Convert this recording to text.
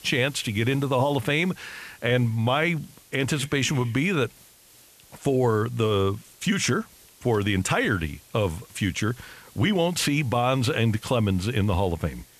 chance to get into the Hall of Fame. And my anticipation would be that for the future, for the entirety of future, we won't see Bonds and Clemens in the Hall of Fame.